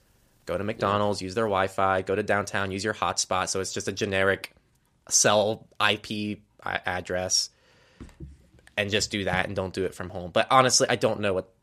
go to McDonald's, yeah. use their Wi-Fi. Go to downtown, use your hotspot. So it's just a generic cell IP address. And just do that, and don't do it from home. But honestly, I don't know what